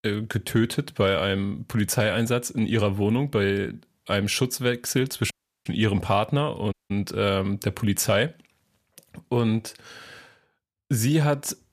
getötet bei einem Polizeieinsatz in ihrer Wohnung, bei einem Schutzwechsel zwischen ihrem Partner und ähm, der Polizei. Und sie hat